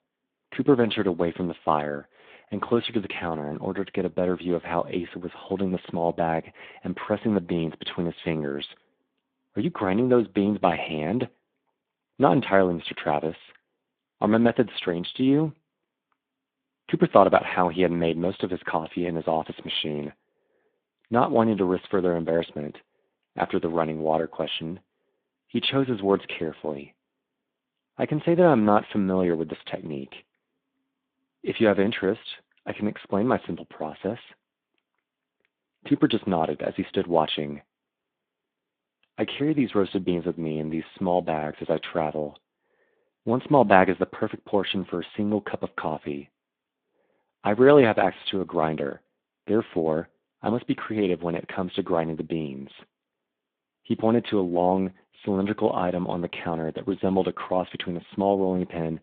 Cooper ventured away from the fire and closer to the counter in order to get a better view of how Asa was holding the small bag and pressing the beans between his fingers. "Are you grinding those beans by hand? Not entirely, Mr. Travis," Are my methods strange to you? Cooper thought about how he had made most of his coffee in his office machine. Not wanting to risk further embarrassment after the running water question, he chose his words carefully. I can say that I am not familiar with this technique. If you have interest, I can explain my simple process. Cooper just nodded as he stood watching. I carry these roasted beans with me in these small bags as I travel. One small bag is the perfect portion for a single cup of coffee. I rarely have access to a grinder, therefore, I must be creative when it comes to grinding the beans. He pointed to a long, cylindrical item on the counter that resembled a cross between a small rolling pin